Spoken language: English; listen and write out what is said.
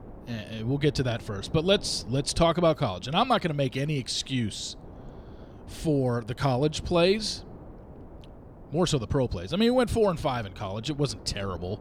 we'll get to that first. But let's let's talk about college. And I'm not going to make any excuse for the college plays. More so, the pro plays. I mean, it we went four and five in college. It wasn't terrible.